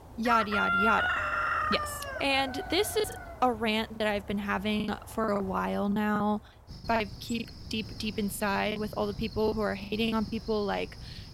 yada, yada, yada. Yes, and this is a rant that I've been having for a while now. I keep deep, deep inside with all the people who are hating on people like